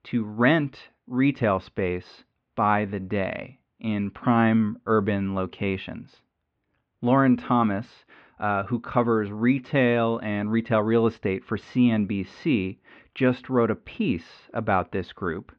to rent retail space by the day in prime urban locations. Lauren Thomas, uh, who covers retail and retail real estate for CNBC, just wrote a piece about this group.